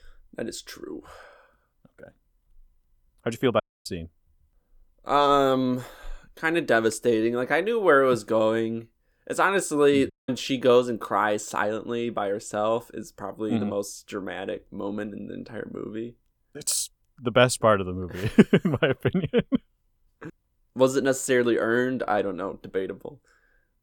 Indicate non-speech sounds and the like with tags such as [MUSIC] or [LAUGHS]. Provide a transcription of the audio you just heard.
That is true. Okay. How'd you feel about scene? Um, kinda devastating. Like I knew where it was going. It's honestly mm-hmm. when she goes and cries silently by herself is probably mm-hmm. the most dramatic moment in the entire movie. It's the best part of the movie, [LAUGHS] in my opinion. Was it necessarily earned? I don't know, debatable.